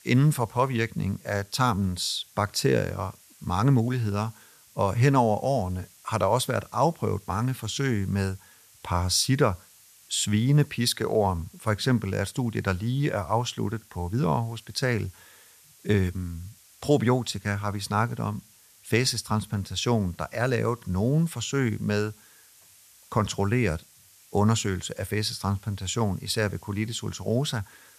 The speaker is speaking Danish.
inden for påvirkning af tarmens bakterier mange muligheder, og hen over årene har der også været afprøvet mange forsøg med parasitter, svinepiskeorm. For eksempel er et studie, der lige er afsluttet på Hvidovre Hospital, øhm probiotika har vi snakket om. Fæcestransplantation, der er lavet nogle forsøg med kontrolleret undersøgelse af fæsestransplantation, især ved colitis ulcerosa,